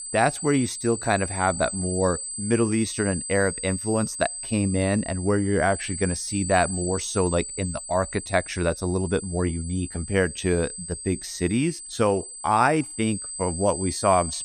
that's where you still kind of have that more middle eastern and arab influence that came in and where you're actually going to see that more so like in the architecture that's a little bit more unique compared to the big cities so i think for what we saw of